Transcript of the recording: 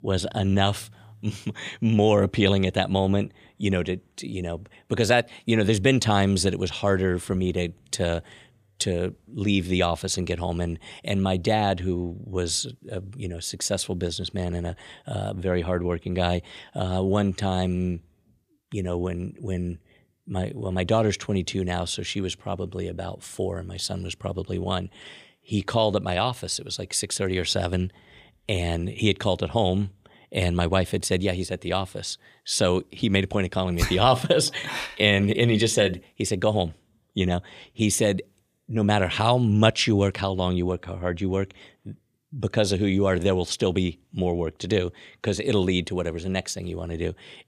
was enough more appealing at that moment, you know. To, to you know, because that you know, there's been times that it was harder for me to to, to leave the office and get home, and, and my dad, who was a you know successful businessman and a, a very hardworking guy, uh, one time, you know, when when. My, well, my daughter's 22 now, so she was probably about four, and my son was probably one. He called at my office; it was like 6:30 or seven, and he had called at home. And my wife had said, "Yeah, he's at the office." So he made a point of calling me at the office, and and he just said, "He said, go home." You know, he said, "No matter how much you work, how long you work, how hard you work, because of who you are, there will still be more work to do because it'll lead to whatever's the next thing you want to do,